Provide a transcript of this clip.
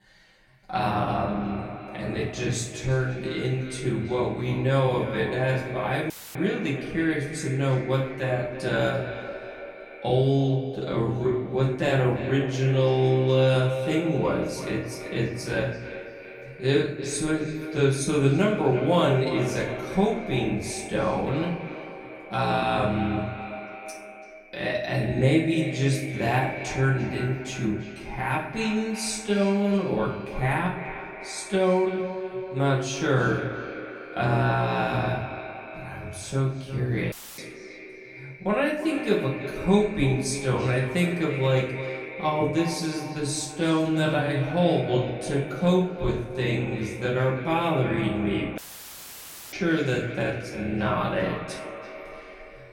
um and it just turned into what we know of it as but i'm really curious to know what that uh old what that original uh, thing was it's it's a it, so it so the number 1 is a coping stone um and maybe just that turned into capping stone or cap stone. I'm not sure, uh, but I'm so curious. When I think of a coping stone, I think of like, oh, this is the stone that I hold to cope with things that are bothering me. But sure that that's not it.